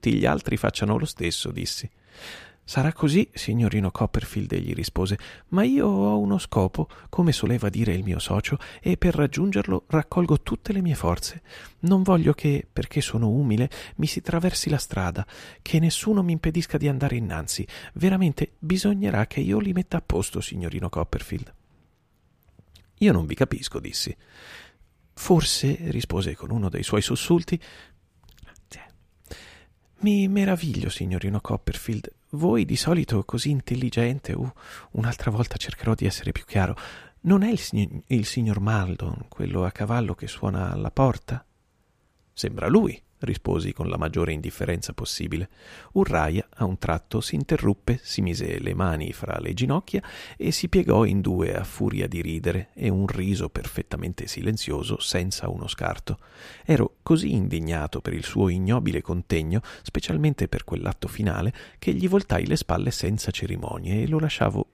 gli altri facciano lo stesso, dissi. Sarà così, signorino Copperfield, egli rispose. Ma io ho uno scopo, come soleva dire il mio socio, e per raggiungerlo raccolgo tutte le mie forze. Non voglio che, perché sono umile, mi si traversi la strada, che nessuno mi impedisca di andare innanzi. Veramente, bisognerà che io li metta a posto, signorino Copperfield. Io non vi capisco, dissi. Forse, rispose con uno dei suoi sussulti. Mi meraviglio, signorino Copperfield. Voi di solito così intelligente. Uh, un'altra volta cercherò di essere più chiaro. Non è il signor, il signor Maldon quello a cavallo che suona alla porta? Sembra lui risposi con la maggiore indifferenza possibile urraia a un tratto si interruppe si mise le mani fra le ginocchia e si piegò in due a furia di ridere e un riso perfettamente silenzioso senza uno scarto ero così indignato per il suo ignobile contegno specialmente per quell'atto finale che gli voltai le spalle senza cerimonie e lo lasciavo